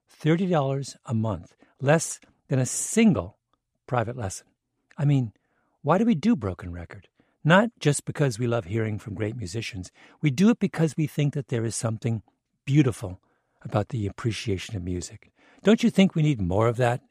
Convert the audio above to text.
$30 a month, less than a single private lesson. I mean, why do we do broken record? Not just because we love hearing from great musicians. We do it because we think that there is something beautiful about the appreciation of music. Don't you think we need more of that